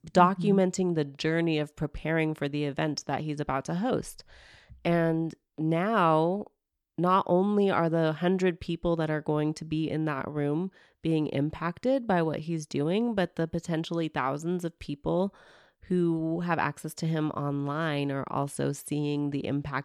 documenting mm-hmm. the journey of preparing for the event that he's about to host. And now, not only are the 100 people that are going to be in that room being impacted by what he's doing, but the potentially thousands of people who have access to him online are also seeing the